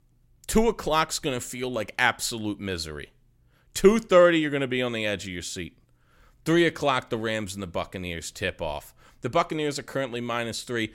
Two o'clock's gonna feel like absolute misery. Two thirty, you're gonna be on the edge of your seat. Three o'clock, the Rams and the Buccaneers tip off. The Buccaneers are currently minus three.